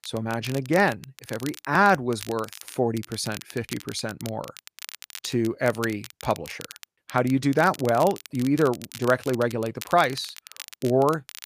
So imagine again if every ad was worth 40%, 50% more to every publisher. How do you do that? Well, you either directly regulate the price or